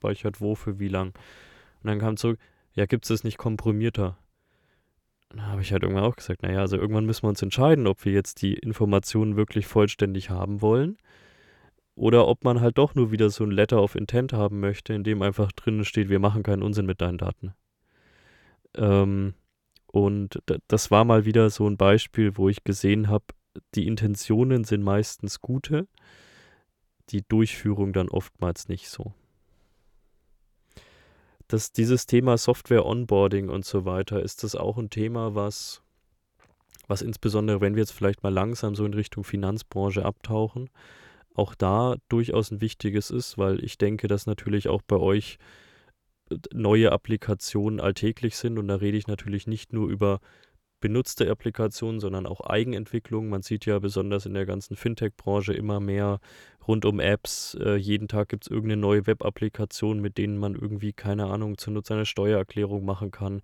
wo, für wie lang. Und dann kam zurück, ja, gibt es das nicht komprimierter? Dann habe ich halt irgendwann auch gesagt: Naja, also irgendwann müssen wir uns entscheiden, ob wir jetzt die Informationen wirklich vollständig haben wollen. Oder ob man halt doch nur wieder so ein Letter of Intent haben möchte, in dem einfach drinnen steht, wir machen keinen Unsinn mit deinen Daten. Ähm, und das war mal wieder so ein Beispiel, wo ich gesehen habe, die Intentionen sind meistens gute, die Durchführung dann oftmals nicht so. Das, dieses Thema Software Onboarding und so weiter, ist das auch ein Thema, was, was insbesondere, wenn wir jetzt vielleicht mal langsam so in Richtung Finanzbranche abtauchen. Auch da durchaus ein wichtiges ist, weil ich denke, dass natürlich auch bei euch neue Applikationen alltäglich sind und da rede ich natürlich nicht nur über benutzte Applikationen, sondern auch Eigenentwicklungen. Man sieht ja besonders in der ganzen Fintech-Branche immer mehr rund um Apps. Äh, jeden Tag gibt es irgendeine neue Web-Applikation, mit denen man irgendwie keine Ahnung zu nutzen eine Steuererklärung machen kann.